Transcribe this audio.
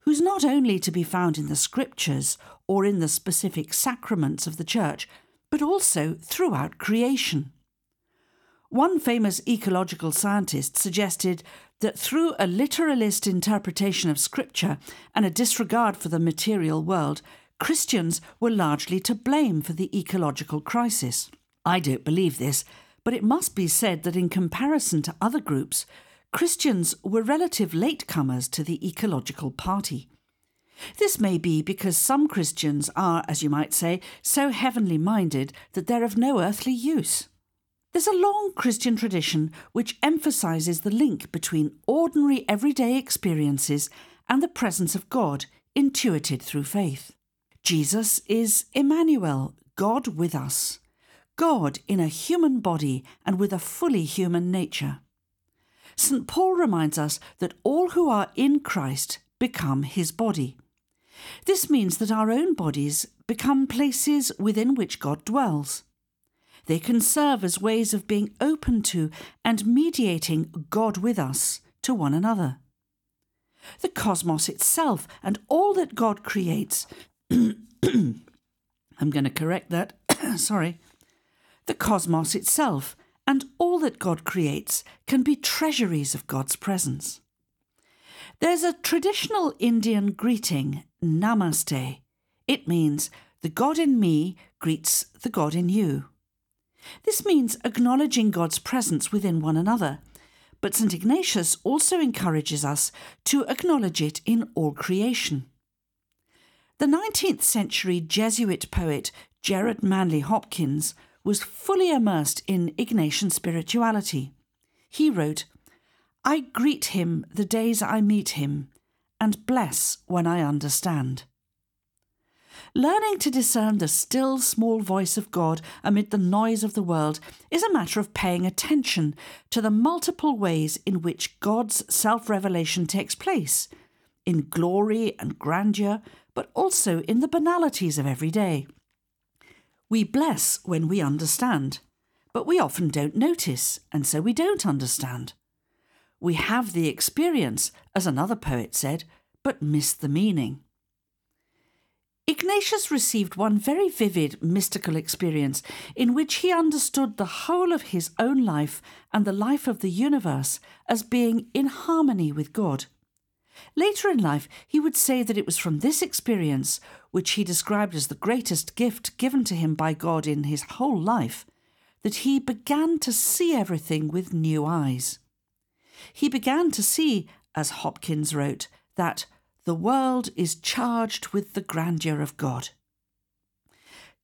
who's not only to be found in the scriptures or in the specific sacraments of the church, but also throughout creation? one famous ecological scientist suggested that through a literalist interpretation of scripture and a disregard for the material world christians were largely to blame for the ecological crisis i don't believe this but it must be said that in comparison to other groups christians were relative latecomers to the ecological party this may be because some christians are as you might say so heavenly minded that they're of no earthly use there's a long Christian tradition which emphasises the link between ordinary everyday experiences and the presence of God, intuited through faith. Jesus is Emmanuel, God with us, God in a human body and with a fully human nature. St Paul reminds us that all who are in Christ become his body. This means that our own bodies become places within which God dwells. They can serve as ways of being open to and mediating God with us to one another. The cosmos itself and all that God creates. I'm going to correct that. Sorry. The cosmos itself and all that God creates can be treasuries of God's presence. There's a traditional Indian greeting, Namaste. It means the God in me greets the God in you. This means acknowledging God's presence within one another, but St. Ignatius also encourages us to acknowledge it in all creation. The nineteenth century Jesuit poet Gerard Manley Hopkins was fully immersed in Ignatian spirituality. He wrote, I greet him the days I meet him, and bless when I understand. Learning to discern the still small voice of God amid the noise of the world is a matter of paying attention to the multiple ways in which God's self-revelation takes place in glory and grandeur, but also in the banalities of every day. We bless when we understand, but we often don't notice, and so we don't understand. We have the experience, as another poet said, but miss the meaning. Ignatius received one very vivid mystical experience in which he understood the whole of his own life and the life of the universe as being in harmony with God. Later in life, he would say that it was from this experience, which he described as the greatest gift given to him by God in his whole life, that he began to see everything with new eyes. He began to see, as Hopkins wrote, that the world is charged with the grandeur of God.